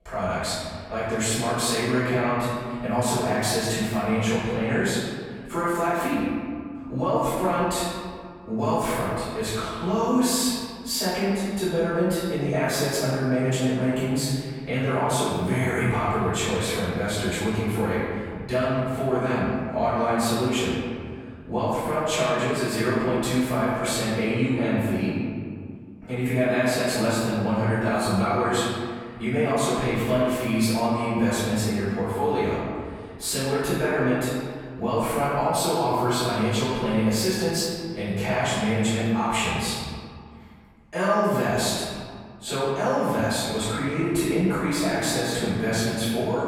products, like their Smart saver account and also access to financial planners, for a flat fee. Wealthfront Wealthfront is close second to Betterment in the assets under management rankings, and they're also very popular choice for investors looking for a "done for them" online solution. Wealthfront charges a 0.25% AUM fee. And if you have assets less than $100,000, you may also pay fund fees on the investments in your portfolio. Similar to Betterment, Wealthfront also offers financial planning assistance and cash management options. LVEST So, LVEST was created to increase access to investments for